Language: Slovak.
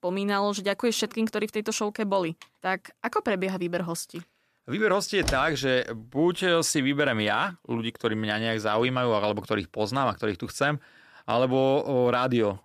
že ďakuješ všetkým, ktorí v tejto šovke boli. Tak ako prebieha výber hosti? Výber hostí je tak, že buď si vyberem ja, ľudí, ktorí mňa nejak zaujímajú, alebo ktorých poznám a ktorých tu chcem, alebo rádio.